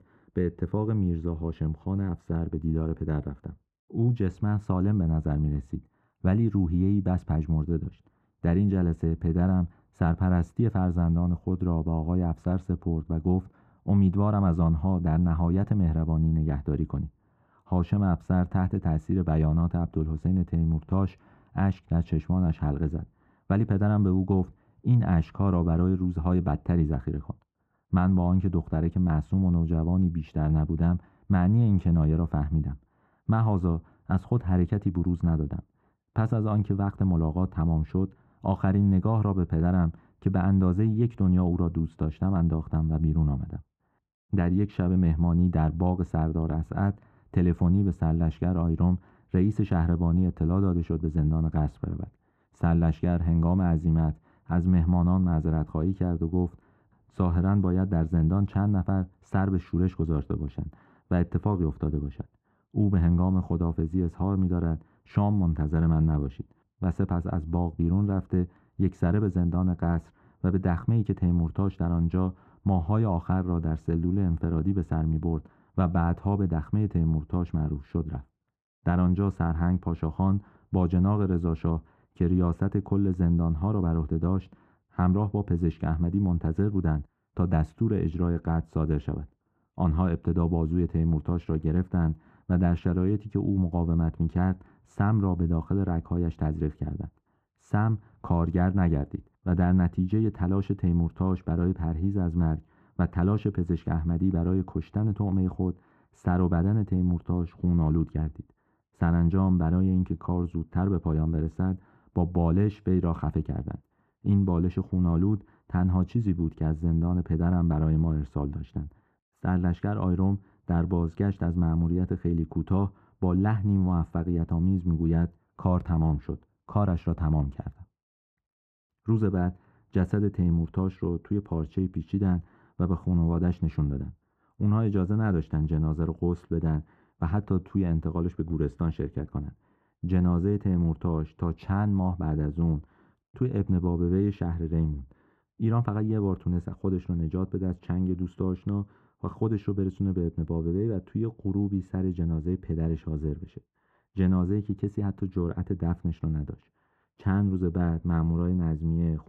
به اتفاق میرزا هاشم خان افسر به دیدار پدر رفتم او جسما سالم به نظر می رسید ولی روحیه ای بس پژمرده داشت در این جلسه پدرم سرپرستی فرزندان خود را به آقای افسر سپرد و گفت امیدوارم از آنها در نهایت مهربانی نگهداری کنید هاشم افسر تحت تاثیر بیانات عبدالحسین تیمورتاش اشک در چشمانش حلقه زد ولی پدرم به او گفت این اشک ها را برای روزهای بدتری ذخیره کن من با آنکه دختره که معصوم و نوجوانی بیشتر نبودم معنی این کنایه را فهمیدم محازا از خود حرکتی بروز ندادم پس از آنکه وقت ملاقات تمام شد آخرین نگاه را به پدرم که به اندازه یک دنیا او را دوست داشتم انداختم و بیرون آمدم در یک شب مهمانی در باغ سردار اسعد تلفنی به سرلشکر آیروم رئیس شهربانی اطلاع داده شد به زندان قصر برود سرلشکر هنگام عزیمت از مهمانان معذرت خواهی کرد و گفت ظاهرا باید در زندان چند نفر سر به شورش گذاشته باشند و اتفاقی افتاده باشد او به هنگام خدافزی اظهار می دارد شام منتظر من نباشید و سپس از باغ بیرون رفته یک سره به زندان قصر و به دخمه ای که تیمورتاش در آنجا ماهای آخر را در سلول انفرادی به سر می‌برد. و بعدها به دخمه تیمورتاش معروف شد رفت. در آنجا سرهنگ پاشاخان با جناق رضاشا که ریاست کل زندانها را بر عهده داشت، همراه با پزشک احمدی منتظر بودند تا دستور اجرای قتل صادر شود. آنها ابتدا بازوی تیمورتاش را گرفتند و در شرایطی که او مقاومت می کرد سم را به داخل رگهایش تزریق کردند. سم کارگر نگردید و در نتیجه تلاش تیمورتاش برای پرهیز از مرگ و تلاش پزشک احمدی برای کشتن طعمه خود سر و بدن تیمورتاش خون آلود گردید. سرانجام برای اینکه کار زودتر به پایان برسد با بالش وی را خفه کردند. این بالش خون تنها چیزی بود که از زندان پدرم برای ما ارسال داشتند. سرلشکر آیروم در بازگشت از مأموریت خیلی کوتاه با لحنی موفقیت آمیز میگوید کار تمام شد. کارش را تمام کردم. روز بعد جسد تیمورتاش را توی پارچه پیچیدن و به خانوادش نشون دادن. اونها اجازه نداشتن جنازه رو غسل بدن و حتی توی انتقالش به گورستان شرکت کنند. جنازه تیمورتاش تا چند ماه بعد از اون توی ابن بابوه شهر ریمون. ایران فقط یه بار تونست خودش رو نجات بده از چنگ دوست آشنا و خودش رو برسونه به ابن بابوی و توی غروبی سر جنازه پدرش حاضر بشه. جنازه که کسی حتی جرأت دفنش رو نداشت. چند روز بعد مامورای نظمیه